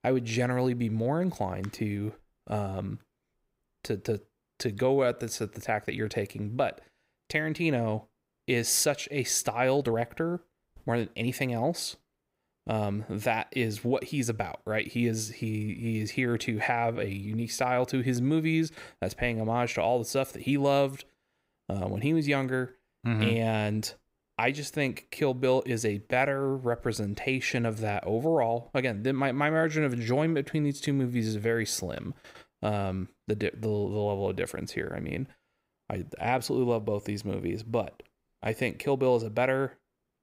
I would generally be more inclined to um to to to go at this at the tack that you're taking but tarantino is such a style director more than anything else um that is what he's about right he is he he is here to have a unique style to his movies that's paying homage to all the stuff that he loved uh when he was younger mm-hmm. and I just think Kill Bill is a better representation of that overall. Again, the, my, my margin of enjoyment between these two movies is very slim. Um, the, di- the, the level of difference here, I mean, I absolutely love both these movies, but I think Kill Bill is a better